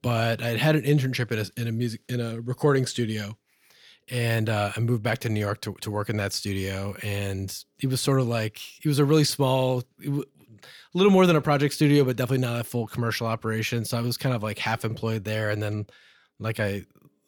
but I had had an internship in a, in a music, in a recording studio. And uh, I moved back to New York to, to work in that studio, and it was sort of like it was a really small, it a little more than a project studio, but definitely not a full commercial operation. So I was kind of like half employed there, and then, like I